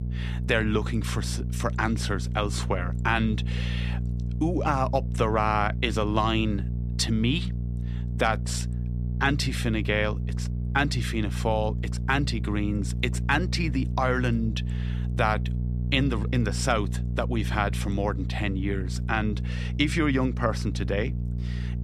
They're looking for for answers elsewhere, and Ua Up Ra is a line to me that's anti Finnegale, it's anti Finafall, it's anti Greens, it's anti the Ireland that in the in the South that we've had for more than ten years. And if you're a young person today,